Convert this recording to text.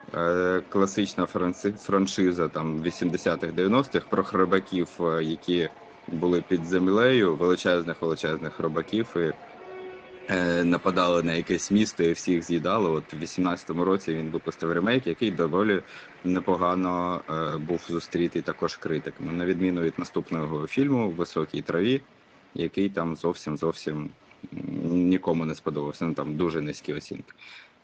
класична франшиза 80-х-90-х, про хробаків, які були під землею, величезних величезних хробаків, і е, нападали на якесь місто і всіх з'їдали. От У 2018 році він випустив ремейк, який доволі непогано е, був зустрітий також критиками, на відміну від наступного фільму Високій траві, який там зовсім, зовсім нікому не сподобався ну, там дуже низькі оцінки.